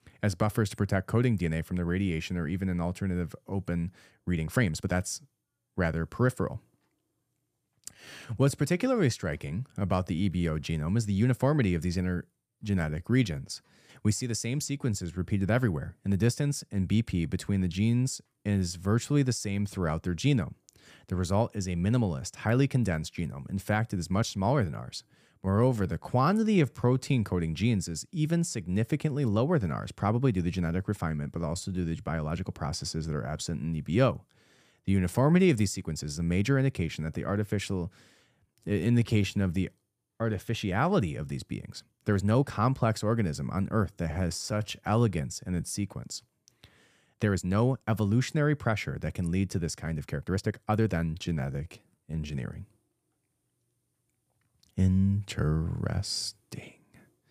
as buffers to protect coding DNA from the radiation or even an alternative open reading frames but that's rather peripheral. What's particularly striking about the EBO genome is the uniformity of these inter- genetic regions. We see the same sequences repeated everywhere, and the distance in bp between the genes is virtually the same throughout their genome. The result is a minimalist, highly condensed genome, in fact it is much smaller than ours. Moreover, the quantity of protein coding genes is even significantly lower than ours, probably due to the genetic refinement, but also due to the biological processes that are absent in EBO. The uniformity of these sequences is a major indication that the artificial, indication of the artificiality of these beings. There is no complex organism on earth that has such elegance in its sequence. There is no evolutionary pressure that can lead to this kind of characteristic other than genetic engineering. Interesting.